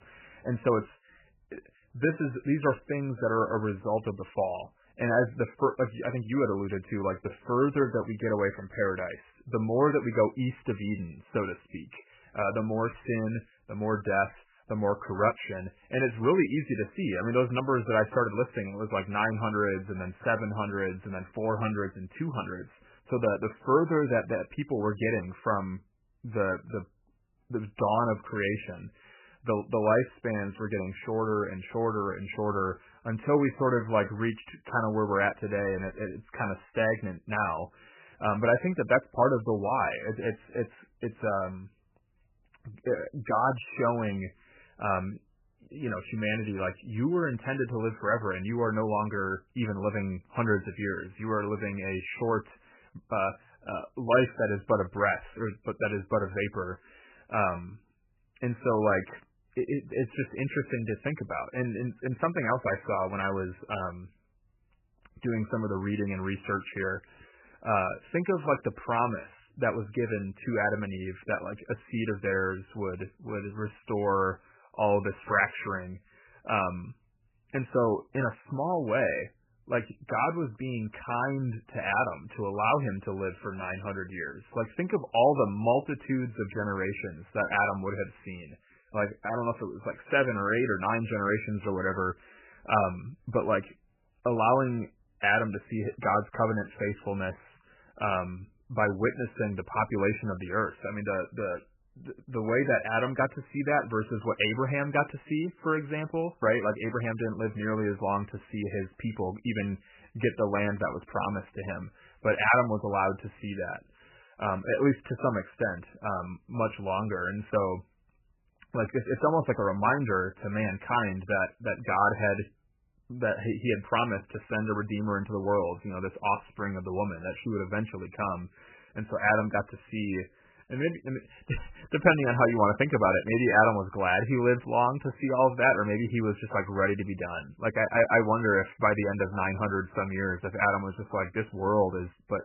and so it's this is these are things that are a result of the fall, and as the fir- like I think you had alluded to, like the further that we get away from paradise, the more that we go east of Eden, so to speak, uh, the more sin, the more death, the more corruption, and it's really easy to see. I mean, those numbers that I started listing, it was like nine hundreds, and then seven hundreds, and then four hundreds, and two hundreds. So the the further that that people were getting from the the the dawn of creation. The, the lifespans were getting shorter and shorter and shorter until we sort of like reached kind of where we're at today, and it, it, it's kind of stagnant now. Um, but I think that that's part of the why. It, it's it's it's um God showing, um, you know, humanity like you were intended to live forever, and you are no longer even living hundreds of years. You are living a short uh, uh, life that is but a breath, or but that is but a vapor, um, and so like. It, it's just interesting to think about, and, and and something else I saw when I was um, doing some of the reading and research here. Uh, think of like the promise that was given to Adam and Eve that like a seed of theirs would would restore all this fracturing. Um, and so, in a small way, like God was being kind to Adam to allow him to live for nine hundred years. Like think of all the multitudes of generations that Adam would have seen. Like I don't know if it was like seven or eight or nine generations or whatever, um, but like allowing Adam to see God's covenant faithfulness um, by witnessing the population of the earth. I mean the the the way that Adam got to see that versus what Abraham got to see, for example, right? Like Abraham didn't live nearly as long to see his people even get the land that was promised to him, but Adam was allowed to see that, um, at least to some extent, um, much longer, and so. Like this, it's almost like a reminder to mankind that, that God had that he had promised to send a redeemer into the world. You know, this offspring of the woman that she would eventually come, and so Adam got to see. And maybe, I mean, depending on how you want to think about it, maybe Adam was glad he lived long to see all of that, or maybe he was just like ready to be done. Like I, I wonder if by the end of nine hundred some years, if Adam was just like this world is